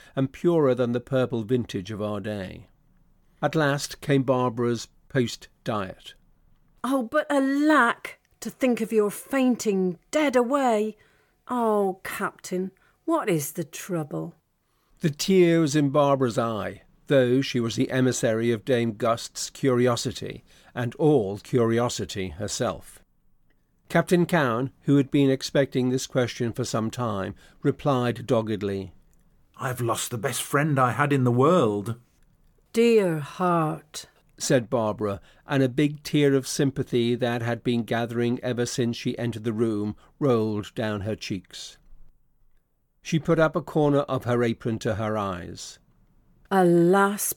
and purer than the purple vintage of our day. At last came Barbara's post-diet. Oh, but alack! To think of your fainting dead away! Oh, Captain, what is the trouble? The tears in Barbara's eye, though she was the emissary of Dame Gust's curiosity, and all curiosity herself. Captain Cowan, who had been expecting this question for some time, replied doggedly, I've lost the best friend I had in the world. Dear heart, said Barbara, and a big tear of sympathy that had been gathering ever since she entered the room rolled down her cheeks. She put up a corner of her apron to her eyes. Alas,